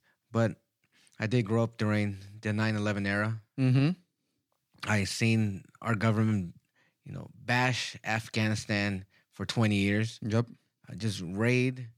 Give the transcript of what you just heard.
but i did grow up during the 9-11 era mm-hmm. i seen our government you know, bash Afghanistan for twenty years. Yep. Just raid,